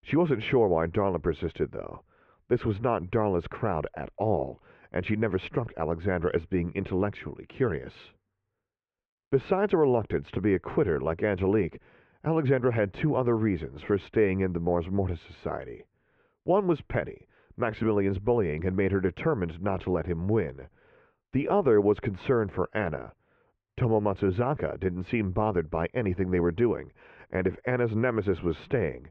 She wasn't sure why Darla persisted, though. This was not Darla's crowd at all, and she never struck Alexandra as being intellectually curious. Besides a reluctance to be a quitter like Angelique alexandra had two other reasons for staying in the mors mortis society one was petty maximilian's bullying had made her determined not to let him win the other was concern for anna tomo matsuzaka didn't seem bothered by anything they were doing and if anna's nemesis was staying